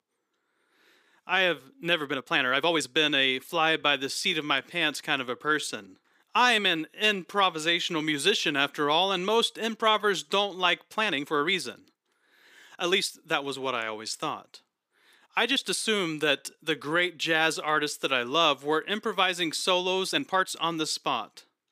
I have never been a planner, I've always been a fly by the seat of my pants kind of a person. I'm an improvisational musician after all, and most improvers don't like planning for a reason. At least that was what I always thought. I just assumed that the great jazz artists that I love were improvising solos and parts on the spot,